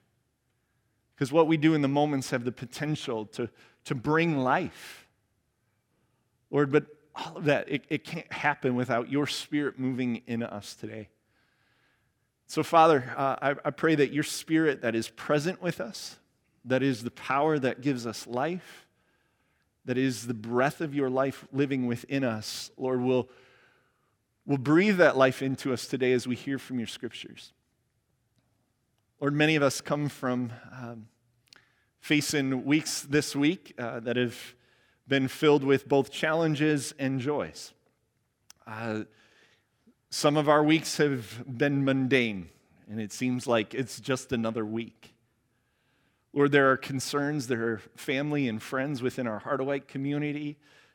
Because what we do in the moments have the potential to, to bring life. Lord, but all of that, it, it can't happen without your spirit moving in us today. So, Father, uh, I, I pray that your spirit that is present with us, that is the power that gives us life, that is the breath of your life living within us, Lord, will, will breathe that life into us today as we hear from your scriptures. Lord, many of us come from uh, facing weeks this week uh, that have been filled with both challenges and joys. Uh, some of our weeks have been mundane, and it seems like it's just another week. Lord, there are concerns. There are family and friends within our Hardaway community,